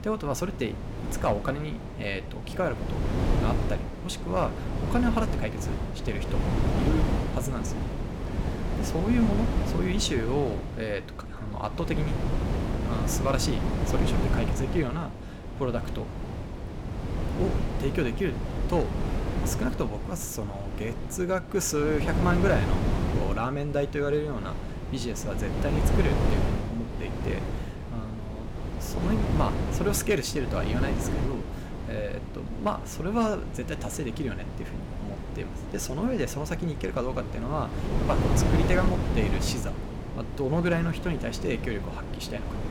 ってことは、それっていつかお金にえと置き換えることがあったり、もしくはお金を払って解決してる人もいるはずなんですよね。でそういうものそういうイシューを、えー、とあの圧倒的に素晴らしいソリューションで解決できるようなプロダクトを提供できると、まあ、少なくとも僕はその月額数百万円ぐらいのこうラーメン代と言われるようなビジネスは絶対に作れるっていうふうに思っていて、あのその意味、まあ、それをスケールしているとは言わないですけど、えー、っと、まあ、それは絶対達成できるよねっていうふうに思っています。で、その上でその先にいけるかどうかっていうのは、やっぱこう、作り手が持っている資座。まあ、どのぐらいの人に対して影響力を発揮したいのか